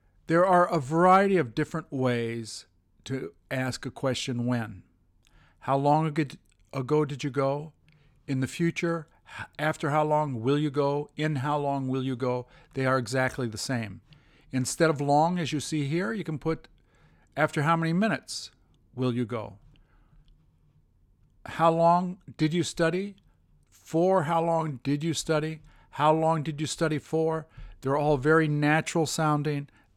There are a variety of different ways to ask a question when. How long ago did you go? In the future, after how long will you go? In how long will you go? They are exactly the same. Instead of long, as you see here, you can put after how many minutes will you go? How long did you study? For how long did you study? How long did you study for? They're all very natural sounding.